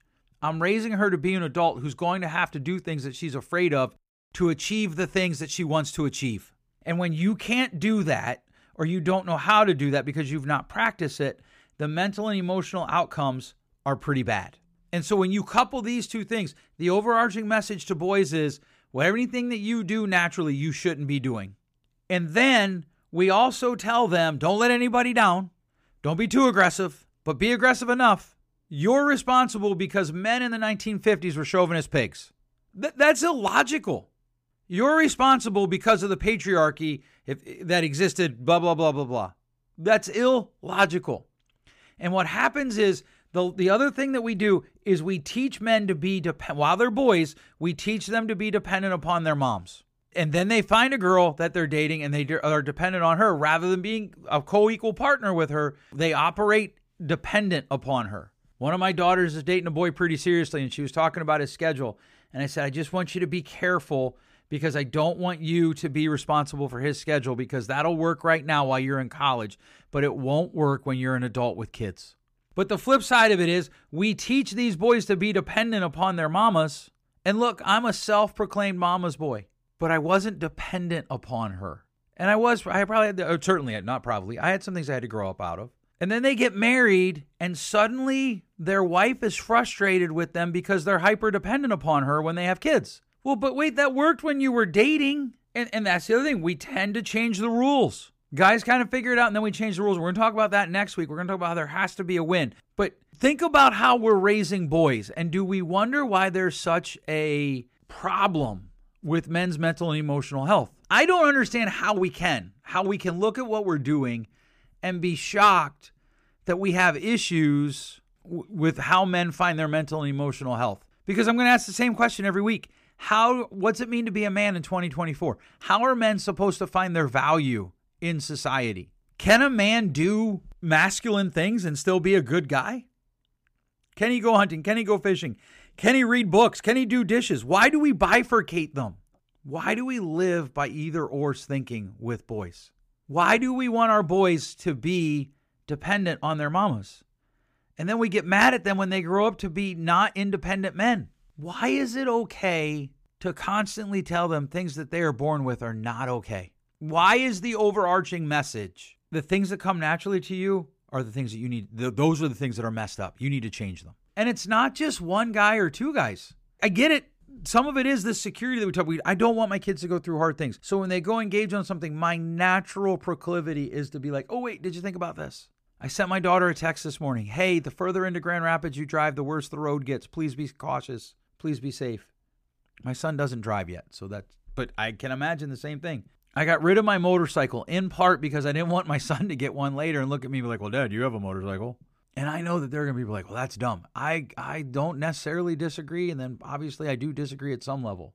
I'm raising her to be an adult who's going to have to do things that she's afraid of to achieve the things that she wants to achieve. And when you can't do that, or you don't know how to do that because you've not practiced it. The mental and emotional outcomes are pretty bad. And so, when you couple these two things, the overarching message to boys is: whatever well, anything that you do naturally, you shouldn't be doing. And then we also tell them: don't let anybody down, don't be too aggressive, but be aggressive enough. You're responsible because men in the 1950s were chauvinist pigs. That's illogical. You're responsible because of the patriarchy that existed, blah, blah, blah, blah, blah. That's illogical. And what happens is the, the other thing that we do is we teach men to be dependent, while they're boys, we teach them to be dependent upon their moms. And then they find a girl that they're dating and they are dependent on her. Rather than being a co equal partner with her, they operate dependent upon her. One of my daughters is dating a boy pretty seriously and she was talking about his schedule. And I said, I just want you to be careful. Because I don't want you to be responsible for his schedule, because that'll work right now while you're in college, but it won't work when you're an adult with kids. But the flip side of it is, we teach these boys to be dependent upon their mamas. And look, I'm a self proclaimed mama's boy, but I wasn't dependent upon her. And I was, I probably had, the, certainly not probably. I had some things I had to grow up out of. And then they get married, and suddenly their wife is frustrated with them because they're hyper dependent upon her when they have kids. Well, but wait, that worked when you were dating. And, and that's the other thing. We tend to change the rules. Guys kind of figure it out and then we change the rules. We're going to talk about that next week. We're going to talk about how there has to be a win. But think about how we're raising boys. And do we wonder why there's such a problem with men's mental and emotional health? I don't understand how we can, how we can look at what we're doing and be shocked that we have issues w- with how men find their mental and emotional health. Because I'm going to ask the same question every week how what's it mean to be a man in 2024 how are men supposed to find their value in society can a man do masculine things and still be a good guy can he go hunting can he go fishing can he read books can he do dishes why do we bifurcate them why do we live by either or's thinking with boys why do we want our boys to be dependent on their mamas and then we get mad at them when they grow up to be not independent men why is it okay to constantly tell them things that they are born with are not okay. Why is the overarching message? The things that come naturally to you are the things that you need, those are the things that are messed up. You need to change them. And it's not just one guy or two guys. I get it. Some of it is the security that we talk about. I don't want my kids to go through hard things. So when they go engage on something, my natural proclivity is to be like, oh, wait, did you think about this? I sent my daughter a text this morning. Hey, the further into Grand Rapids you drive, the worse the road gets. Please be cautious, please be safe. My son doesn't drive yet, so that's but I can imagine the same thing. I got rid of my motorcycle in part because I didn't want my son to get one later and look at me and be like, Well, Dad, you have a motorcycle. And I know that they're gonna be like, Well, that's dumb. I I don't necessarily disagree, and then obviously I do disagree at some level.